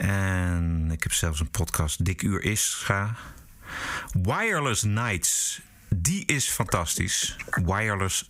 En ik heb zelfs een podcast, Dik Uur Is, ga. Wireless Nights. Die is fantastisch. Wireless